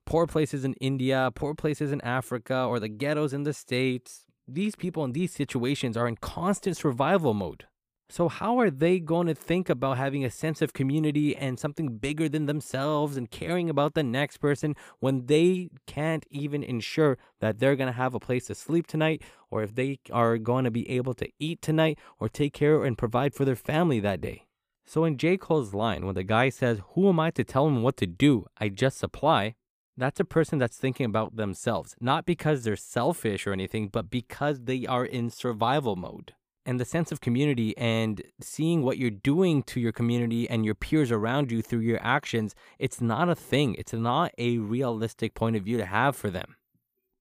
poor places in India, poor places in Africa, or the ghettos in the States. These people in these situations are in constant survival mode. So, how are they going to think about having a sense of community and something bigger than themselves and caring about the next person when they can't even ensure that they're going to have a place to sleep tonight or if they are going to be able to eat tonight or take care and provide for their family that day? So, in J. Cole's line, when the guy says, Who am I to tell him what to do? I just supply, that's a person that's thinking about themselves, not because they're selfish or anything, but because they are in survival mode and the sense of community and seeing what you're doing to your community and your peers around you through your actions it's not a thing it's not a realistic point of view to have for them